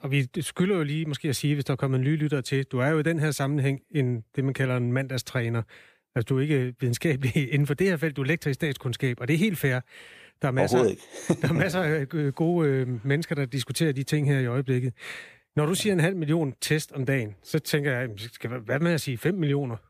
Og vi skylder jo lige måske at sige, hvis der er kommet en ny lytter til, du er jo i den her sammenhæng en, det man kalder en mandagstræner. Altså du er ikke videnskabelig inden for det her felt, du er i statskundskab, og det er helt fair. Der er, masser, ikke. der er masser af gode mennesker, der diskuterer de ting her i øjeblikket. Når du siger en halv million test om dagen, så tænker jeg, jeg skal, hvad med at sige 5 millioner?